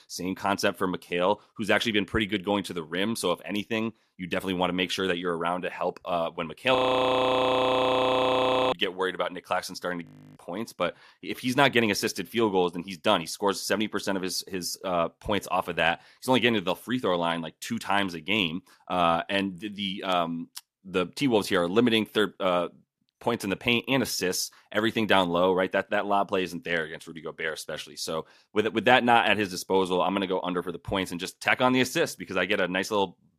Same concept for McHale, who's actually been pretty good going to the rim. So if anything, you definitely want to make sure that you're around to help uh, when McHale would get worried about Nick Claxton starting to points. But if he's not getting assisted field goals, then he's done. He scores 70% of his, his uh, points off of that. He's only getting to the free-throw line like two times a game. Uh, and the, the, um, the T-wolves here are limiting third uh, – Points in the paint and assists, everything down low, right? That that lob play isn't there against Rudy Gobert, especially. So with with that not at his disposal, I'm going to go under for the points and just tack on the assist because I get a nice little